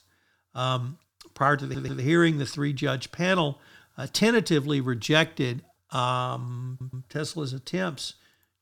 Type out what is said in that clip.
Um, prior to the hearing, the three judge panel uh, tentatively rejected um, Tesla's attempts